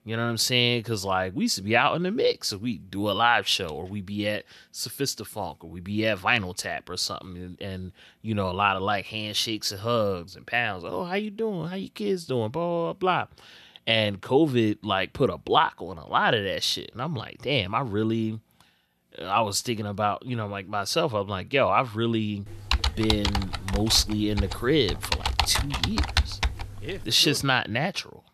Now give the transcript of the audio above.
you know what I'm saying? Cause like we used to be out in the mix or we do a live show or we'd be at Sophista Funk, or we'd be at vinyl tap or something and, and you know, a lot of like handshakes and hugs and pounds. Oh, how you doing? How you kids doing? Blah blah. And COVID like put a block on a lot of that shit. And I'm like, damn, I really I was thinking about, you know, like myself, I'm like, yo, I've really been mostly in the crib for like two years. Yeah, it's just sure. not natural.